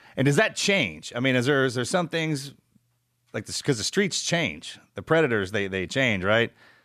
and does that change i mean is there is there some things like this because the streets change the predators they they change right